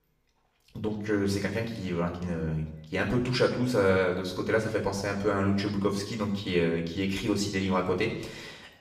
Donc euh, c'est quelqu'un qui, voilà, qui, ne, qui est un peu touche à tous de ce côté-là. Ça fait penser un peu à Ludovikovski, donc qui, euh, qui écrit aussi des livres à côté.